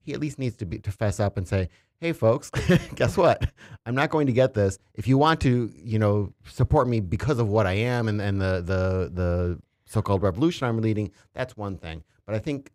he at least needs to be to fess up and say, Hey, folks, guess what? I'm not going to get this. If you want to, you know, support me because of what I am and, and the, the, the so called revolution I'm leading, that's one thing. But I think